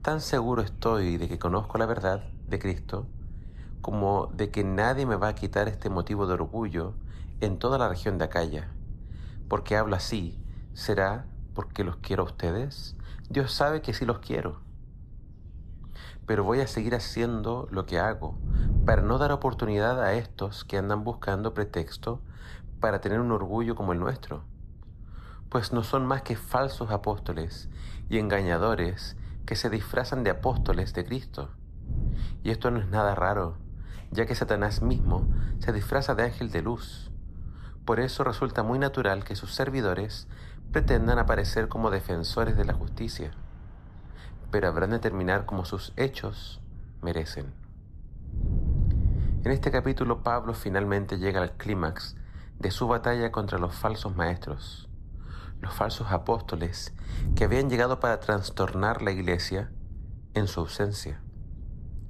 Tan seguro estoy de que conozco la verdad de Cristo, como de que nadie me va a quitar este motivo de orgullo en toda la región de Acaya. Porque hablo así será porque los quiero a ustedes. Dios sabe que sí los quiero. Pero voy a seguir haciendo lo que hago para no dar oportunidad a estos que andan buscando pretexto para tener un orgullo como el nuestro, pues no son más que falsos apóstoles y engañadores que se disfrazan de apóstoles de Cristo. Y esto no es nada raro, ya que Satanás mismo se disfraza de ángel de luz. Por eso resulta muy natural que sus servidores pretendan aparecer como defensores de la justicia, pero habrán de terminar como sus hechos merecen. En este capítulo Pablo finalmente llega al clímax de su batalla contra los falsos maestros, los falsos apóstoles que habían llegado para trastornar la iglesia en su ausencia.